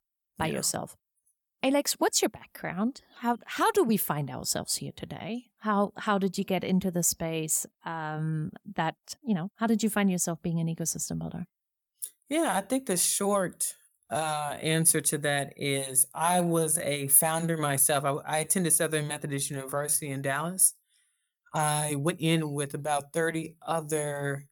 by yeah. yourself alex what's your background how how do we find ourselves here today how how did you get into the space um that you know how did you find yourself being an ecosystem builder yeah i think the short uh, answer to that is i was a founder myself I, I attended southern methodist university in dallas i went in with about 30 other